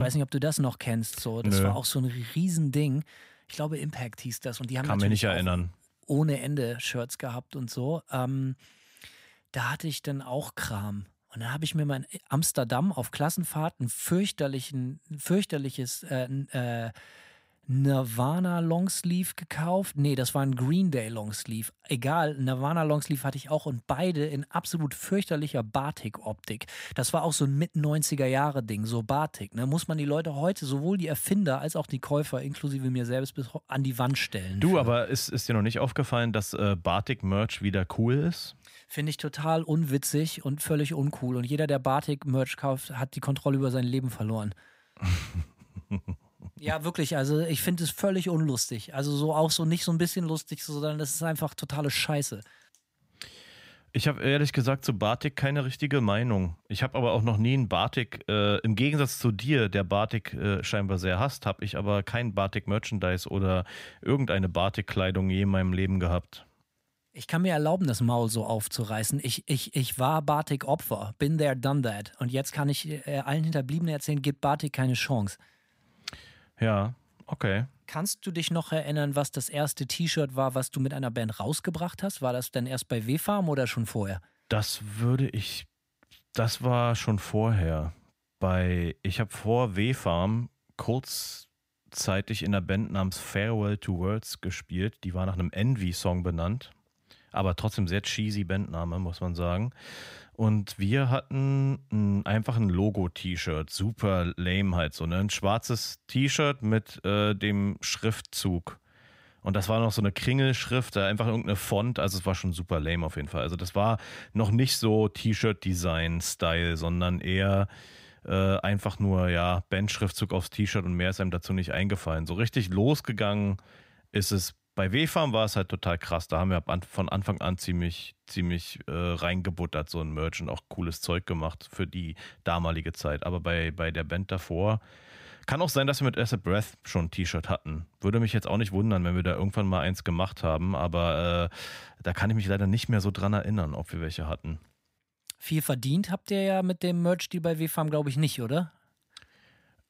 weiß nicht, ob du das noch kennst. so Das Nö. war auch so ein Riesending. Ich glaube, Impact hieß das. Und die haben Kann mich nicht erinnern. Auch ohne Ende-Shirts gehabt und so. Um, da hatte ich dann auch Kram. Und dann habe ich mir mein Amsterdam auf Klassenfahrt ein fürchterlichen, fürchterliches äh, äh, Nirvana Longsleeve gekauft. Nee, das war ein Green Day Longsleeve. Egal, Nirvana Longsleeve hatte ich auch und beide in absolut fürchterlicher Bartik-Optik. Das war auch so ein Mit-90er-Jahre-Ding, so Bartik. Da ne? muss man die Leute heute, sowohl die Erfinder als auch die Käufer, inklusive mir selbst, bis an die Wand stellen. Du, für. aber ist, ist dir noch nicht aufgefallen, dass äh, Bartik-Merch wieder cool ist? Finde ich total unwitzig und völlig uncool. Und jeder, der Bartik-Merch kauft, hat die Kontrolle über sein Leben verloren. ja, wirklich. Also, ich finde es völlig unlustig. Also, so auch so nicht so ein bisschen lustig, sondern das ist einfach totale Scheiße. Ich habe ehrlich gesagt zu Bartik keine richtige Meinung. Ich habe aber auch noch nie einen Bartik, äh, im Gegensatz zu dir, der Bartik äh, scheinbar sehr hasst, habe ich aber kein Bartik-Merchandise oder irgendeine Bartik-Kleidung je in meinem Leben gehabt. Ich kann mir erlauben, das Maul so aufzureißen. Ich, ich, ich war Bartik Opfer. Bin there, done that. Und jetzt kann ich allen Hinterbliebenen erzählen, gibt Bartik keine Chance. Ja, okay. Kannst du dich noch erinnern, was das erste T-Shirt war, was du mit einer Band rausgebracht hast? War das denn erst bei W-Farm oder schon vorher? Das würde ich. Das war schon vorher. Bei Ich habe vor W-Farm kurzzeitig in einer Band namens Farewell to Worlds gespielt. Die war nach einem Envy-Song benannt aber trotzdem sehr cheesy Bandname, muss man sagen. Und wir hatten einfach ein Logo-T-Shirt, super lame halt so, ne? ein schwarzes T-Shirt mit äh, dem Schriftzug. Und das war noch so eine Kringelschrift, einfach irgendeine Font, also es war schon super lame auf jeden Fall. Also das war noch nicht so T-Shirt-Design-Style, sondern eher äh, einfach nur, ja, Bandschriftzug aufs T-Shirt und mehr ist einem dazu nicht eingefallen. So richtig losgegangen ist es, bei WFarm war es halt total krass. Da haben wir von Anfang an ziemlich, ziemlich äh, reingebuttert so ein Merch und auch cooles Zeug gemacht für die damalige Zeit. Aber bei, bei der Band davor. Kann auch sein, dass wir mit Asset Breath schon ein T-Shirt hatten. Würde mich jetzt auch nicht wundern, wenn wir da irgendwann mal eins gemacht haben. Aber äh, da kann ich mich leider nicht mehr so dran erinnern, ob wir welche hatten. Viel verdient habt ihr ja mit dem Merch, die bei WFarm, glaube ich nicht, oder?